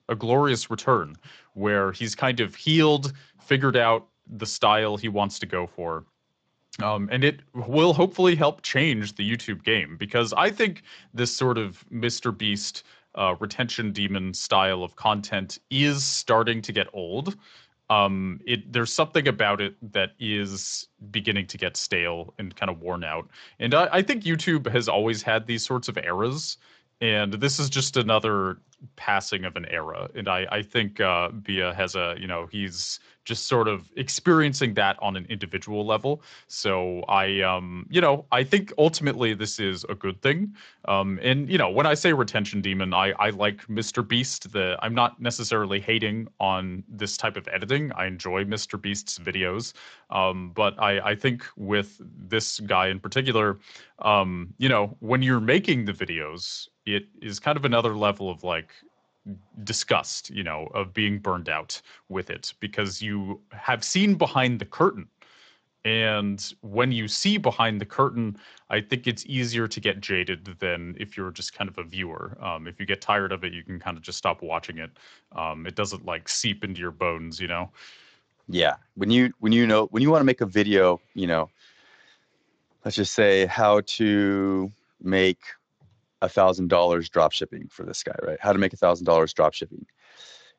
a glorious return where he's kind of healed, figured out the style he wants to go for. Um, and it will hopefully help change the YouTube game because I think this sort of Mr. Beast uh, retention demon style of content is starting to get old. Um, it there's something about it that is beginning to get stale and kind of worn out, and I, I think YouTube has always had these sorts of eras, and this is just another. Passing of an era, and I, I think uh, Bia has a you know he's just sort of experiencing that on an individual level. So I um you know I think ultimately this is a good thing. Um and you know when I say retention demon, I I like Mr Beast. The I'm not necessarily hating on this type of editing. I enjoy Mr Beast's videos. Um but I I think with this guy in particular, um you know when you're making the videos, it is kind of another level of like disgust, you know, of being burned out with it because you have seen behind the curtain. And when you see behind the curtain, I think it's easier to get jaded than if you're just kind of a viewer. Um, if you get tired of it, you can kind of just stop watching it. Um, it doesn't like seep into your bones, you know? Yeah. When you when you know when you want to make a video, you know, let's just say how to make a thousand dollars drop shipping for this guy, right? How to make a thousand dollars drop shipping?